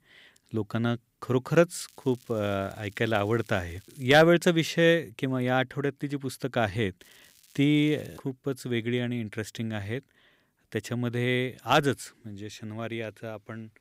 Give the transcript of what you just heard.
लोकांना खरोखरच खूप ऐकायला आवडतं आहे यावेळचा विषय किंवा या आठवड्यातली जी पुस्तकं आहेत ती खूपच वेगळी आणि इंटरेस्टिंग आहेत त्याच्यामध्ये आजच म्हणजे शनिवारी आता आपण